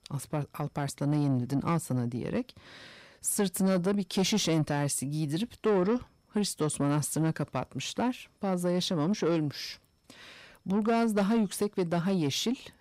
Alparslan'a yenildin al sana diyerek. Sırtına da bir keşiş enteresi giydirip doğru... Hristos manastırına kapatmışlar. Fazla yaşamamış, ölmüş. Burgaz daha yüksek ve daha yeşil.